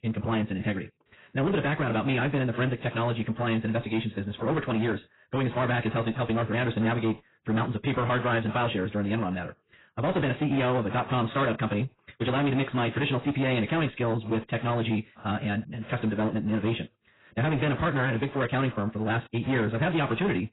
in compliance and integrity. Now, a little bit of background about me I've been in the forensic technology, compliance, and investigations business for over 20 years, going as far back as helping Arthur Anderson navigate through mountains of paper, hard drives, and file shares during the Enron matter. I've also been a CEO of a dot com startup company, which allowed me to mix my traditional CPA and accounting skills with technology uh, and, and custom development and innovation. Now, having been a partner at a big four accounting firm for the last eight years, I've had the opportunity